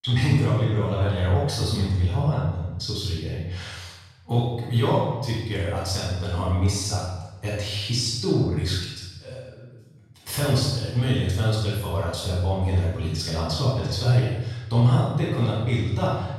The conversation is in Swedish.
mängder av liberala väljare också som inte vill ha en, en socialregering. Och jag tycker att Centern har missat ett historiskt fönster, ett möjlighetsfönster för att stöpa om hela det politiska landskapet i Sverige. De hade kunnat bilda